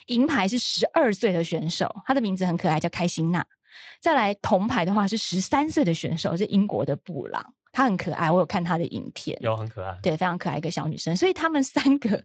银牌是十二岁的选手，他、嗯、的,的名字很可爱，叫开心娜。再来铜牌的话是十三岁的选手，是英国的布朗，她很可爱，我有看她的影片，有很可爱，对，非常可爱一个小女生。所以他们三个